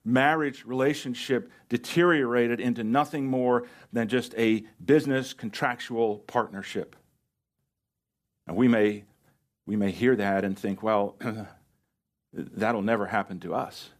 marriage relationship, deteriorated into nothing more than just a business contractual partnership. And we may we may hear that and think, "Well, that'll never happen to us."